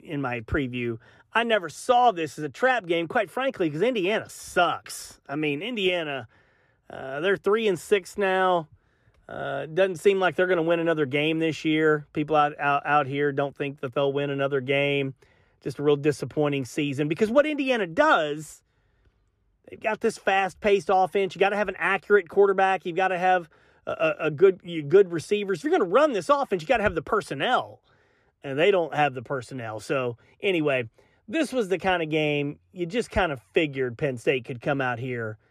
in my preview. I never saw this as a trap game, quite frankly, because Indiana sucks. I mean, Indiana—they're uh, three and six now. Uh, doesn't seem like they're going to win another game this year. People out, out out here don't think that they'll win another game. Just a real disappointing season because what Indiana does, they've got this fast paced offense. You've got to have an accurate quarterback. You've got to have a, a good, good receivers. If you're going to run this offense, you've got to have the personnel. And they don't have the personnel. So, anyway, this was the kind of game you just kind of figured Penn State could come out here